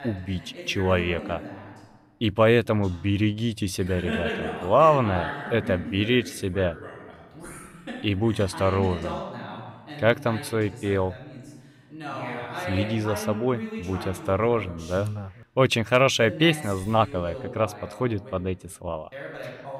убить человека. И поэтому берегите себя, ребята. Главное это беречь себя и будь осторожен. Как там Цой пел? Следи за собой, будь осторожен. Да? Да. Очень хорошая песня, знаковая, как раз подходит под эти слова.